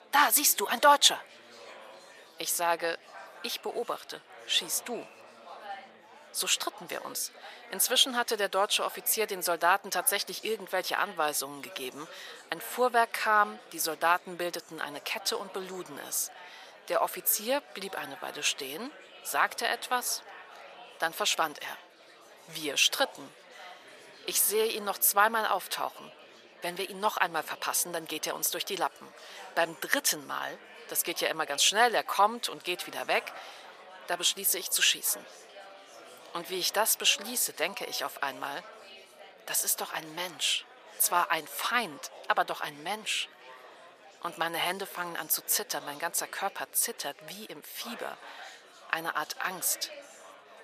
da siehst du ein Deutscher. Ich sage, ich beobachte, schießt du. So stritten wir uns. Inzwischen hatte der deutsche Offizier den Soldaten tatsächlich irgendwelche Anweisungen gegeben, ein Fuhrwerk kam, die Soldaten bildeten eine Kette und beluden es. Der Offizier blieb eine Weile stehen, sagte etwas, dann verschwand er. Wir stritten. Ich sehe ihn noch zweimal auftauchen. Wenn wir ihn noch einmal verpassen, dann geht er uns durch die Lappen. Beim dritten Mal, das geht ja immer ganz schnell, er kommt und geht wieder weg, da beschließe ich zu schießen. Und wie ich das beschließe, denke ich auf einmal, das ist doch ein Mensch, zwar ein Feind, aber doch ein Mensch. Und meine Hände fangen an zu zittern, mein ganzer Körper zittert wie im Fieber, eine Art Angst.